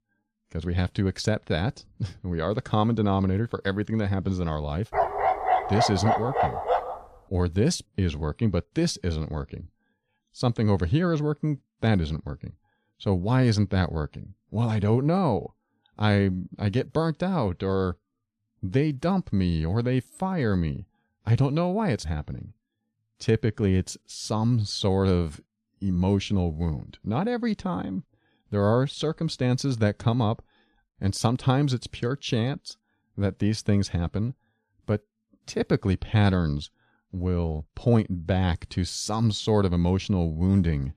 because we have to accept that we are the common denominator for everything that happens in our life this isn't working or this is working, but this isn't working. Something over here is working. that isn't working. so why isn't that working? well, I don't know i I get burnt out or they dump me or they fire me. I don't know why it's happening. typically, it's some sort of emotional wound. Not every time there are circumstances that come up, and sometimes it's pure chance that these things happen, but typically patterns will point back to some sort of emotional wounding